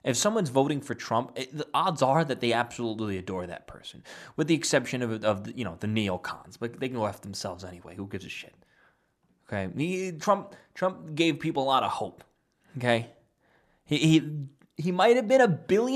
If someone's voting for Trump, it, the odds are that they absolutely adore that person, with the exception of, of, of you know, the neocons. But they can go after themselves anyway. Who gives a shit? Okay. He, Trump, Trump gave people a lot of hope. Okay. He, he, he might have been a